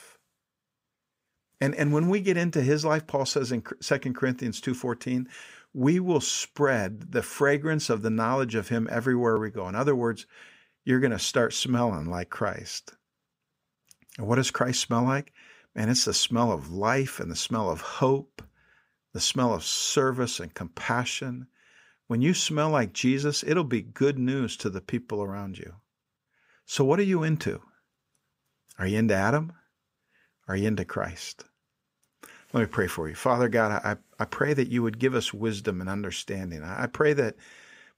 And and when we get into his life Paul says in 2 Corinthians 2:14, we will spread the fragrance of the knowledge of him everywhere we go. In other words, you're going to start smelling like Christ. And what does Christ smell like? Man, it's the smell of life and the smell of hope, the smell of service and compassion. When you smell like Jesus, it'll be good news to the people around you. So what are you into? Are you into Adam? Are you into Christ? Let me pray for you. Father God, I, I pray that you would give us wisdom and understanding. I pray that